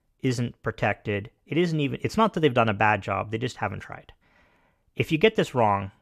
isn't protected. It isn't even. It's not that they've done a bad job. They just haven't tried. If you get this wrong,